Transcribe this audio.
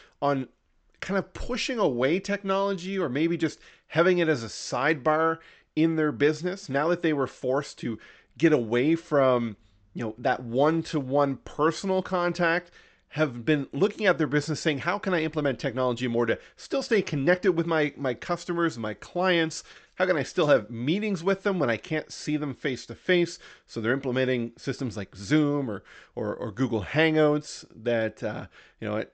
on kind of pushing away technology or maybe just having it as a sidebar in their business now that they were forced to get away from you know that one-to-one personal contact. Have been looking at their business, saying, "How can I implement technology more to still stay connected with my my customers, my clients? How can I still have meetings with them when I can't see them face to face?" So they're implementing systems like Zoom or or, or Google Hangouts that uh, you know